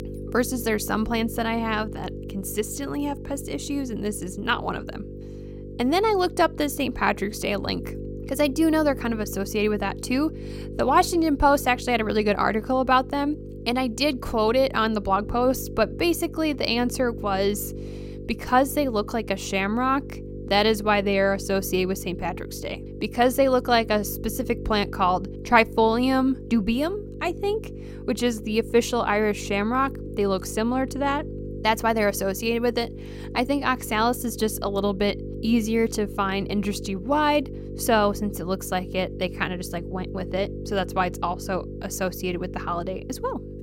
Versus there's some plants that I have that consistently have pest issues and this is not one of them. And then I looked up the St. Patrick's Day link because I do know they're kind of associated with that too. The Washington Post actually had a really good article about them and I did quote it on the blog post, but basically the answer was because they look like a shamrock that is why they are associated with St. Patrick's Day because they look like a specific plant called trifolium dubium i think which is the official Irish shamrock they look similar to that that's why they are associated with it i think oxalis is just a little bit easier to find industry wide so since it looks like it they kind of just like went with it so that's why it's also associated with the holiday as well